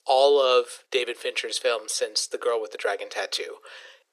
all of David Fincher's films since The Girl with the Dragon Tattoo.